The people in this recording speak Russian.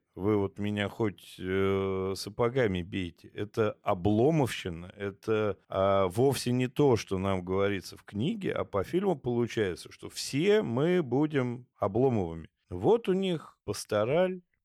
Вы вот меня хоть э, сапогами бейте, это обломовщина, это а, вовсе не то, что нам говорится в книге, а по фильму получается, что все мы будем обломовыми. Вот у них постараль